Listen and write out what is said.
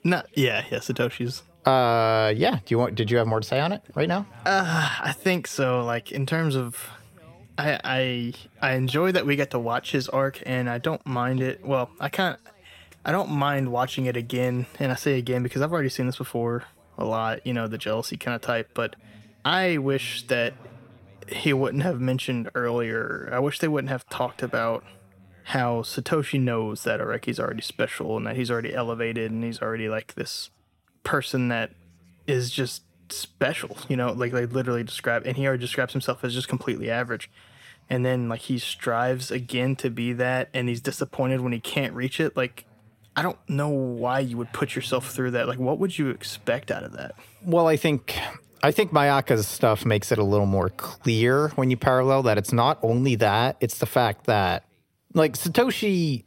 No. Yeah, yeah, Satoshi's. Uh, yeah. Do you want did you have more to say on it right now? Uh, I think so like in terms of I I I enjoy that we get to watch his arc and I don't mind it. Well, I kind I don't mind watching it again and I say again because I've already seen this before a lot, you know, the jealousy kind of type, but I wish that he wouldn't have mentioned earlier. I wish they wouldn't have talked about how satoshi knows that areki's like, already special and that he's already elevated and he's already like this person that is just special you know like they like, literally describe and he already describes himself as just completely average and then like he strives again to be that and he's disappointed when he can't reach it like i don't know why you would put yourself through that like what would you expect out of that well i think i think mayaka's stuff makes it a little more clear when you parallel that it's not only that it's the fact that like Satoshi